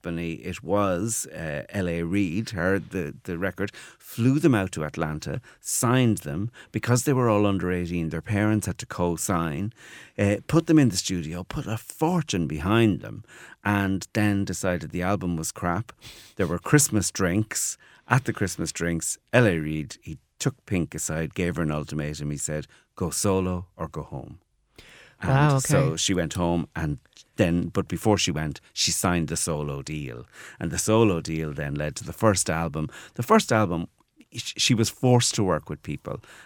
It was uh, L.A. Reid heard the, the record, flew them out to Atlanta, signed them because they were all under eighteen. Their parents had to co-sign, uh, put them in the studio, put a fortune behind them, and then decided the album was crap. There were Christmas drinks. At the Christmas drinks, L.A. Reid, he took Pink aside, gave her an ultimatum. He said, Go solo or go home. And ah, okay. so she went home. And then, but before she went, she signed the solo deal. And the solo deal then led to the first album. The first album, she was forced to work with people,